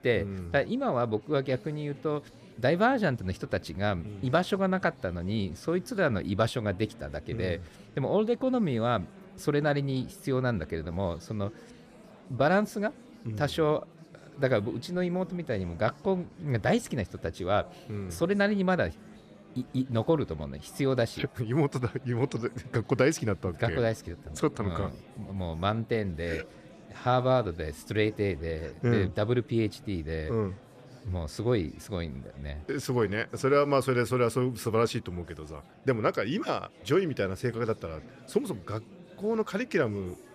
て、うん、だから今は僕は逆に言うと、ダイバージャントの人たちが居場所がなかったのに、うん、そいつらの居場所ができただけで、うん、でもオールデコノミーはそれなりに必要なんだけれども、その。バランスが多少、うん、だから、うちの妹みたいにも学校が大好きな人たちは、それなりにまだい、い、残ると思うね。必要だし。妹だ、妹で、学校大好きになったっけ学校大好きだったのそうだったのか。うん、もう満点で、ハーバードで、ストレート、A、で、ダブル p h t で,で、うん、もうすごい、すごいんだよね、うん。すごいね。それはまあ、それで、それは素晴らしいと思うけどさ。でもなんか今、ジョイみたいな性格だったら、そもそも学校のカリキュラム、